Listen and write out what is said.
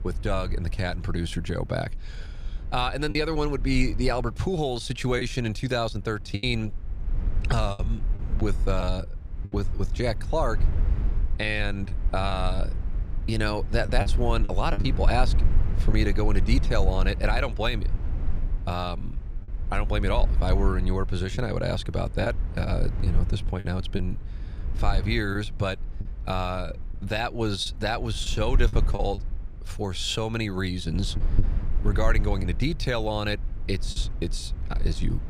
with Doug and the cat and producer Joe back, uh, and then the other one would be the Albert Pujols situation in two thousand thirteen um, with uh, with with Jack Clark, and uh, you know that that's one a lot of people ask. For me to go into detail on it, and I don't blame you. Um, I don't blame you at all. If I were in your position, I would ask about that. Uh, you know, at this point now, it's been five years, but uh, that was that was so difficult for so many reasons regarding going into detail on it. It's it's as you